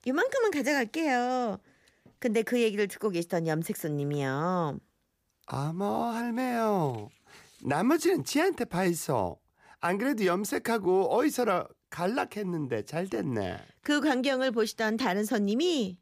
이만큼만 가져갈게요. 근데 그 얘기를 듣고 계시던 염색 손님이요. 어머, 할매요. 나머지는 지한테 봐이소안 그래도 염색하고 어이서라 갈락했는데 잘 됐네. 그 광경을 보시던 다른 손님이